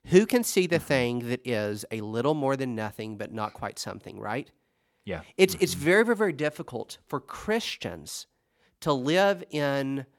who can see the thing that is a little more than nothing but not quite something right yeah it's it's very very very difficult for christians to live in